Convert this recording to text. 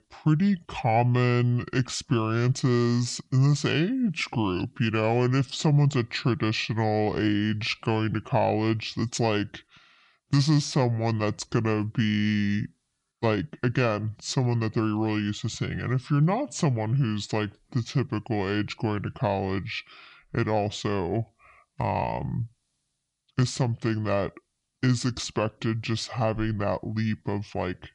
pretty common experiences in this age group, you know? And if someone's a traditional age going to college, that's like, this is someone that's going to be like, again, someone that they're really used to seeing. And if you're not someone who's like the typical age going to college, it also um, is something that is expected just having that leap of like,